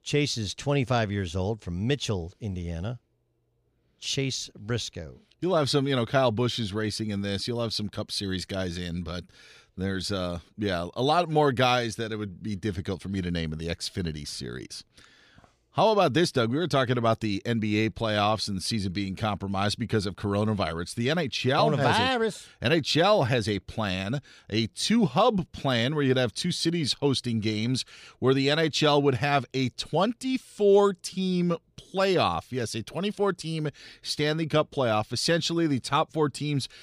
Chase is twenty-five years old from Mitchell, Indiana. Chase Briscoe. You'll have some, you know, Kyle Bush is racing in this. You'll have some cup series guys in, but there's uh yeah, a lot more guys that it would be difficult for me to name in the Xfinity series how about this doug we were talking about the nba playoffs and the season being compromised because of coronavirus the nhl, coronavirus. Has, a, NHL has a plan a two hub plan where you'd have two cities hosting games where the nhl would have a 24 team Playoff. Yes, a twenty-four team Stanley Cup playoff. Essentially, the top four teams